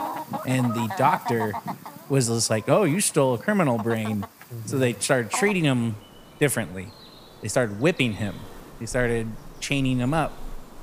and the doctor was just like oh you stole a criminal brain mm-hmm. so they started treating him differently they started whipping him they started chaining him up